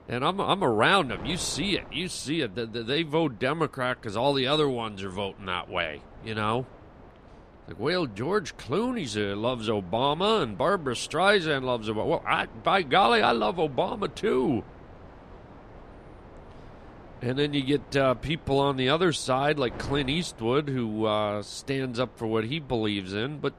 And I'm, I'm around them. You see it. You see it. The, the, they vote Democrat because all the other ones are voting that way. You know? Like, well, George Clooney loves Obama, and Barbara Streisand loves Obama. Well, I, by golly, I love Obama too. And then you get uh, people on the other side, like Clint Eastwood, who uh, stands up for what he believes in. But